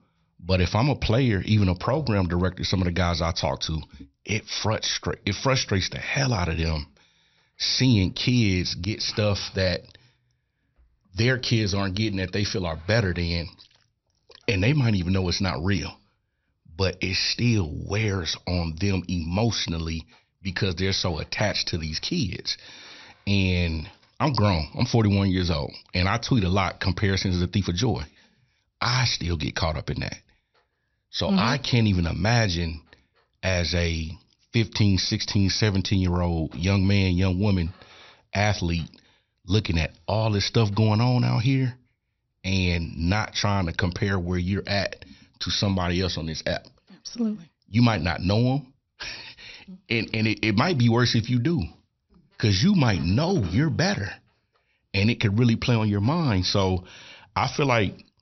But if I'm a player, even a program director, some of the guys I talk to, it frustrate it frustrates the hell out of them, seeing kids get stuff that their kids aren't getting that they feel are better than, and they might even know it's not real, but it still wears on them emotionally because they're so attached to these kids, and. I'm grown, I'm 41 years old, and I tweet a lot, comparisons of the thief of joy. I still get caught up in that. So mm-hmm. I can't even imagine, as a 15, 16, 17 year old young man, young woman, athlete, looking at all this stuff going on out here and not trying to compare where you're at to somebody else on this app. Absolutely. You might not know them, and, and it, it might be worse if you do. Cause you might know you're better. And it could really play on your mind. So I feel like